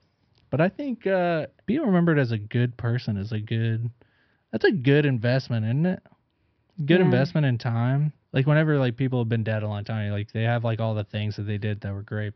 But I think uh, being remembered as a good person is a good—that's a good investment, isn't it? Good yeah. investment in time. Like whenever, like people have been dead a long time, like they have like all the things that they did that were great.